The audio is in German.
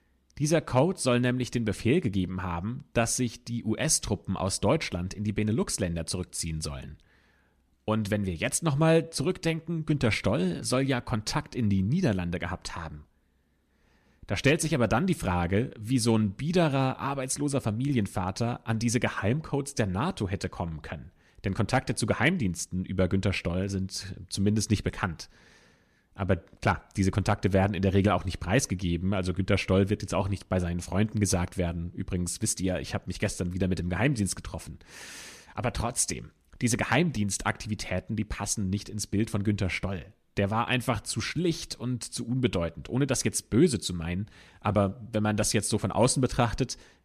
Dieser Code soll nämlich den Befehl gegeben haben, dass sich die US-Truppen aus Deutschland in die Benelux-Länder zurückziehen sollen. Und wenn wir jetzt nochmal zurückdenken, Günter Stoll soll ja Kontakt in die Niederlande gehabt haben. Da stellt sich aber dann die Frage, wie so ein Biederer, arbeitsloser Familienvater an diese Geheimcodes der NATO hätte kommen können. Denn Kontakte zu Geheimdiensten über Günter Stoll sind zumindest nicht bekannt. Aber klar, diese Kontakte werden in der Regel auch nicht preisgegeben, also Günter Stoll wird jetzt auch nicht bei seinen Freunden gesagt werden. Übrigens wisst ihr, ich habe mich gestern wieder mit dem Geheimdienst getroffen. Aber trotzdem. Diese Geheimdienstaktivitäten, die passen nicht ins Bild von Günther Stoll. Der war einfach zu schlicht und zu unbedeutend, ohne das jetzt böse zu meinen, aber wenn man das jetzt so von außen betrachtet,